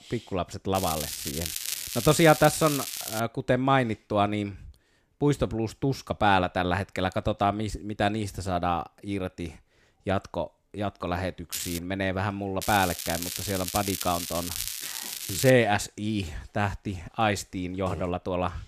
pikkulapset lavalle siihen. No tosiaan tässä on, kuten mainittua, niin Puisto plus tuska päällä tällä hetkellä. Katsotaan, mitä niistä saadaan irti jatko, jatkolähetyksiin. Menee vähän mulla päällekkäin, mutta siellä on Paddy Count on CSI-tähti Aistiin johdolla tuolla